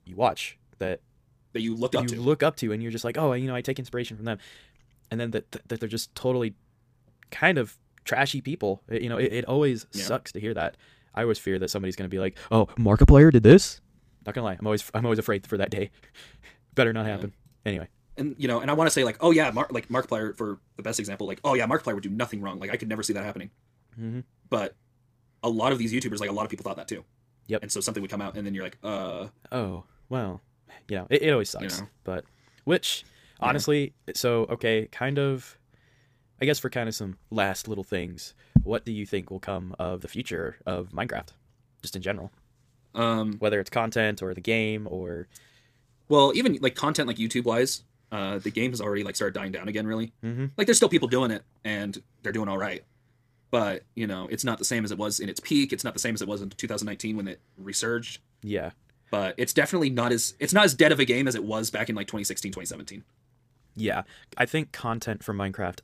you watch that that you looked up you to look up to, and you're just like, oh, you know, I take inspiration from them, and then that that, that they're just totally kind of trashy people. It, you know, it it always yeah. sucks to hear that. I always fear that somebody's gonna be like, "Oh, Markiplier did this." Not gonna lie, I'm always I'm always afraid for that day. Better not happen. And, anyway, and you know, and I want to say like, "Oh yeah, Mark like Markiplier for the best example." Like, "Oh yeah, Markiplier would do nothing wrong." Like, I could never see that happening. Mm-hmm. But a lot of these YouTubers, like a lot of people, thought that too. Yep. And so something would come out, and then you're like, "Uh oh, wow." you know it, it always sucks you know. but which yeah. honestly so okay kind of i guess for kind of some last little things what do you think will come of the future of minecraft just in general um whether it's content or the game or well even like content like youtube wise uh, the game has already like started dying down again really Mhm. Like there's still people doing it and they're doing all right. But, you know, it's not the same as it was in its peak. It's not the same as it was in 2019 when it resurged. Yeah. But it's definitely not as it's not as dead of a game as it was back in like 2016-2017. Yeah. I think content for Minecraft